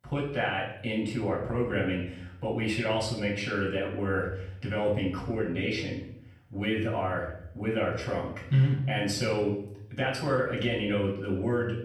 put that into our programming but we should also make sure that we're developing coordination with our with our trunk mm-hmm. and so that's where again you know the word